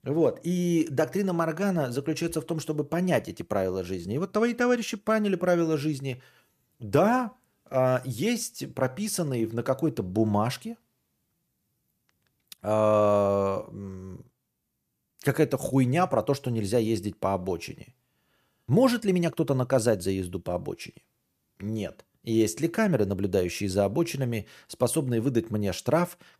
Вот. И доктрина Маргана заключается в том, чтобы понять эти правила жизни. И вот твои товарищи поняли правила жизни. Да, есть прописанные на какой-то бумажке какая-то хуйня про то, что нельзя ездить по обочине. Может ли меня кто-то наказать за езду по обочине? Нет. И есть ли камеры, наблюдающие за обочинами, способные выдать мне штраф,